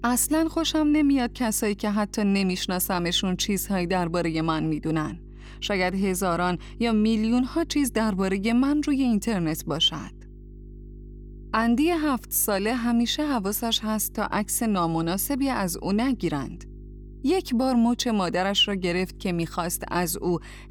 اصلا خوشم نمیاد کسایی که حتی نمیشناسمشون چیزهایی درباره من میدونن. شاید هزاران یا میلیون ها چیز درباره من روی اینترنت باشد. اندی هفت ساله همیشه حواسش هست تا عکس نامناسبی از او نگیرند. یک بار مچ مادرش را گرفت که میخواست از او